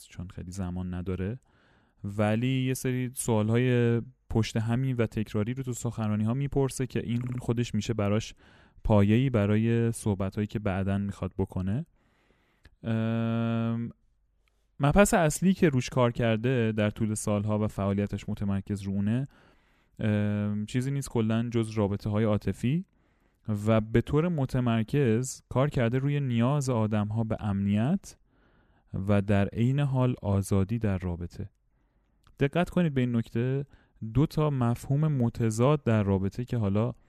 چون خیلی زمان نداره ولی یه سری سوال های پشت همی و تکراری رو تو سخرانی ها میپرسه که این خودش میشه براش پایه‌ای برای صحبت هایی که بعدا میخواد بکنه مپس اصلی که روش کار کرده در طول سالها و فعالیتش متمرکز رو چیزی نیست کلا جز رابطه های عاطفی و به طور متمرکز کار کرده روی نیاز آدم ها به امنیت و در عین حال آزادی در رابطه دقت کنید به این نکته دو تا مفهوم متضاد در رابطه که حالا